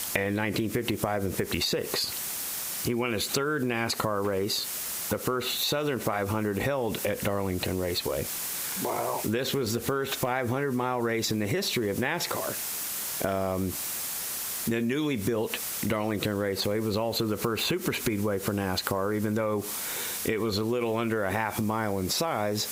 and 56. He won his third NASCAR race, the first Southern 500 held at Darlington Raceway. Wow. This was the first 500 mile race in the history of NASCAR. Um, the newly built Darlington Raceway was also the first super speedway for NASCAR, even though it was a little under a half a mile in size,